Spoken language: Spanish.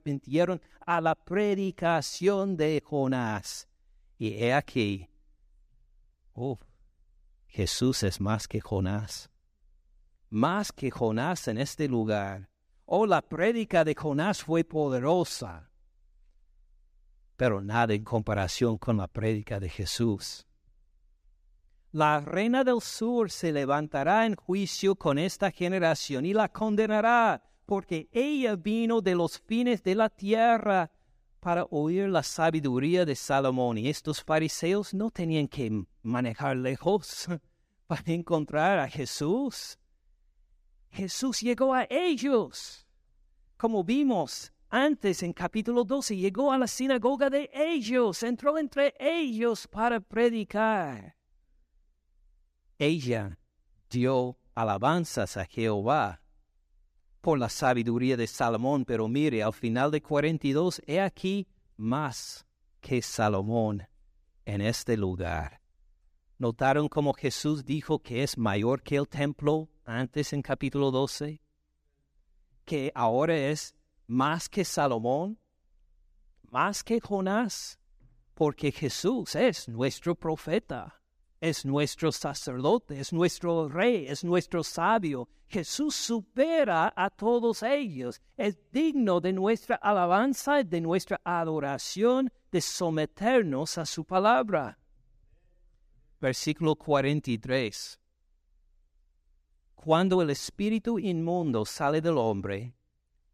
a la predicación de Jonás. Y he aquí: Oh, Jesús es más que Jonás, más que Jonás en este lugar. Oh, la predica de Jonás fue poderosa pero nada en comparación con la prédica de Jesús. La reina del sur se levantará en juicio con esta generación y la condenará, porque ella vino de los fines de la tierra para oír la sabiduría de Salomón y estos fariseos no tenían que manejar lejos para encontrar a Jesús. Jesús llegó a ellos, como vimos. Antes en capítulo 12 llegó a la sinagoga de ellos, entró entre ellos para predicar. Ella dio alabanzas a Jehová por la sabiduría de Salomón, pero mire al final de 42, he aquí más que Salomón en este lugar. ¿Notaron cómo Jesús dijo que es mayor que el templo antes en capítulo 12? Que ahora es más que Salomón más que Jonás porque Jesús es nuestro profeta es nuestro sacerdote es nuestro rey es nuestro sabio Jesús supera a todos ellos es digno de nuestra alabanza de nuestra adoración de someternos a su palabra versículo 43 cuando el espíritu inmundo sale del hombre